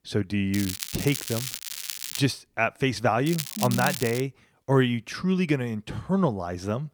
so do you take them? Just at face value mm-hmm. on that day, or are you truly going to internalize them?